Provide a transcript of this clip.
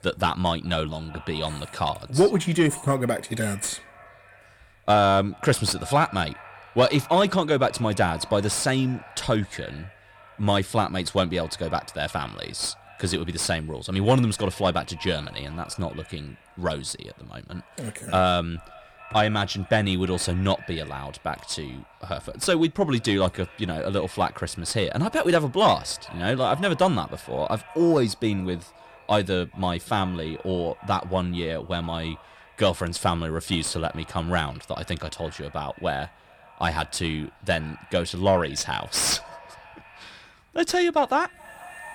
that that might no longer be on the cards. What would you do if you can't go back to your dad's? Um, Christmas at the flatmate. Well, if I can't go back to my dad's, by the same token, my flatmates won't be able to go back to their families. Because it would be the same rules. I mean, one of them's got to fly back to Germany, and that's not looking rosy at the moment. Okay. Um, I imagine Benny would also not be allowed back to Hereford. so we'd probably do like a you know a little flat Christmas here, and I bet we'd have a blast. You know, like I've never done that before. I've always been with either my family or that one year where my girlfriend's family refused to let me come round. That I think I told you about, where I had to then go to Laurie's house. I tell you about that.